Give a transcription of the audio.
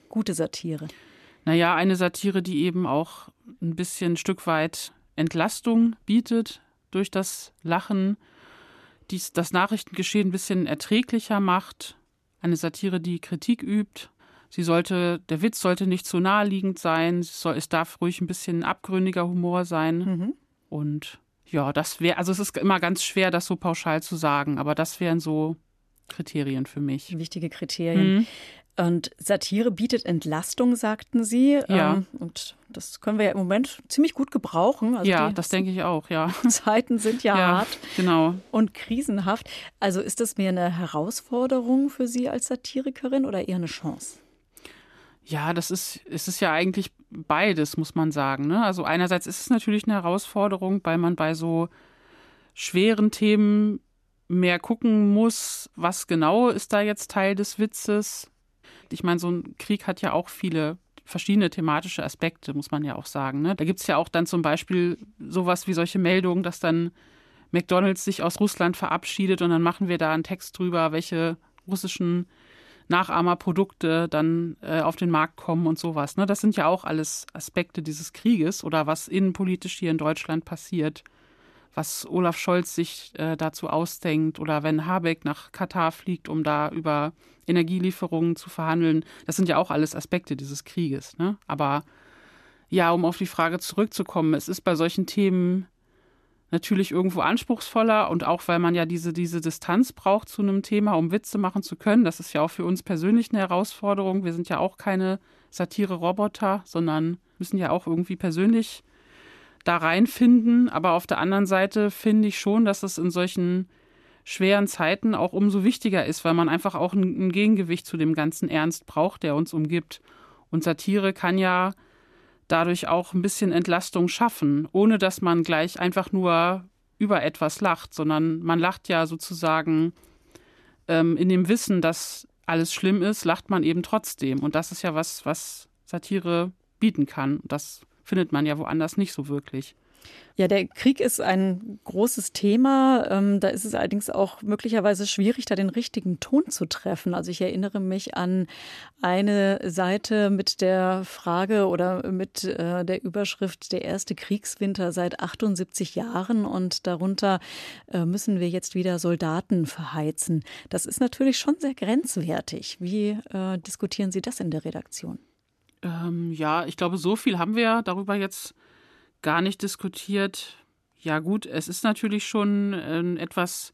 gute Satire? Naja, eine Satire, die eben auch ein bisschen ein Stück weit Entlastung bietet durch das Lachen, die das Nachrichtengeschehen ein bisschen erträglicher macht, eine Satire, die Kritik übt. Sie sollte, der Witz sollte nicht zu so naheliegend sein, es, soll, es darf ruhig ein bisschen abgründiger Humor sein. Mhm. Und ja, das wäre, also es ist immer ganz schwer, das so pauschal zu sagen. Aber das wären so Kriterien für mich. Wichtige Kriterien. Mhm. Und Satire bietet Entlastung, sagten sie. Ja. Und das können wir ja im Moment ziemlich gut gebrauchen. Also ja, das denke ich auch. Ja. Zeiten sind ja, ja hart. Genau. Und krisenhaft. Also ist das mir eine Herausforderung für Sie als Satirikerin oder eher eine Chance? Ja, das ist, ist es ist ja eigentlich beides, muss man sagen. Also einerseits ist es natürlich eine Herausforderung, weil man bei so schweren Themen mehr gucken muss. Was genau ist da jetzt Teil des Witzes? Ich meine, so ein Krieg hat ja auch viele verschiedene thematische Aspekte, muss man ja auch sagen. Da gibt's ja auch dann zum Beispiel sowas wie solche Meldungen, dass dann McDonald's sich aus Russland verabschiedet und dann machen wir da einen Text drüber, welche russischen Nachahmer Produkte dann äh, auf den Markt kommen und sowas. Ne? Das sind ja auch alles Aspekte dieses Krieges oder was innenpolitisch hier in Deutschland passiert, was Olaf Scholz sich äh, dazu ausdenkt oder wenn Habeck nach Katar fliegt, um da über Energielieferungen zu verhandeln. Das sind ja auch alles Aspekte dieses Krieges. Ne? Aber ja, um auf die Frage zurückzukommen, es ist bei solchen Themen Natürlich irgendwo anspruchsvoller und auch weil man ja diese, diese Distanz braucht zu einem Thema, um Witze machen zu können. Das ist ja auch für uns persönlich eine Herausforderung. Wir sind ja auch keine Satire-Roboter, sondern müssen ja auch irgendwie persönlich da reinfinden. Aber auf der anderen Seite finde ich schon, dass es in solchen schweren Zeiten auch umso wichtiger ist, weil man einfach auch ein Gegengewicht zu dem ganzen Ernst braucht, der uns umgibt. Und Satire kann ja dadurch auch ein bisschen Entlastung schaffen, ohne dass man gleich einfach nur über etwas lacht, sondern man lacht ja sozusagen ähm, in dem Wissen, dass alles schlimm ist, lacht man eben trotzdem. Und das ist ja was, was Satire bieten kann. das findet man ja woanders nicht so wirklich. Ja, der Krieg ist ein großes Thema. Ähm, da ist es allerdings auch möglicherweise schwierig, da den richtigen Ton zu treffen. Also ich erinnere mich an eine Seite mit der Frage oder mit äh, der Überschrift Der erste Kriegswinter seit 78 Jahren und darunter äh, müssen wir jetzt wieder Soldaten verheizen. Das ist natürlich schon sehr grenzwertig. Wie äh, diskutieren Sie das in der Redaktion? Ähm, ja, ich glaube, so viel haben wir darüber jetzt gar nicht diskutiert. Ja gut, es ist natürlich schon ein etwas